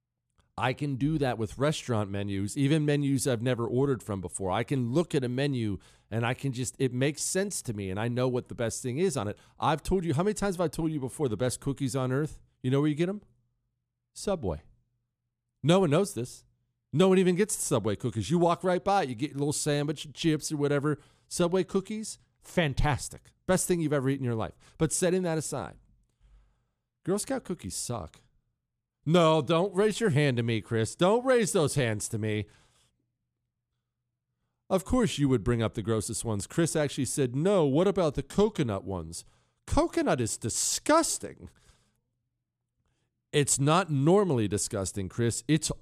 I can do that with restaurant menus, even menus I've never ordered from before. I can look at a menu and I can just it makes sense to me and I know what the best thing is on it. I've told you how many times have I told you before the best cookies on earth? You know where you get them? Subway. No one knows this. No one even gets the subway cookies. You walk right by. You get a little sandwich chips or whatever. Subway cookies, fantastic, best thing you've ever eaten in your life. But setting that aside, Girl Scout cookies suck. No, don't raise your hand to me, Chris. Don't raise those hands to me. Of course, you would bring up the grossest ones. Chris actually said, "No, what about the coconut ones? Coconut is disgusting." It's not normally disgusting, Chris. It's